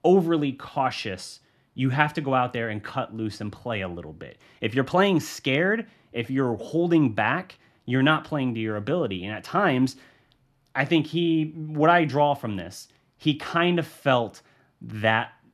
overly cautious. You have to go out there and cut loose and play a little bit. If you're playing scared, if you're holding back, you're not playing to your ability. And at times, I think he, what I draw from this, he kind of felt that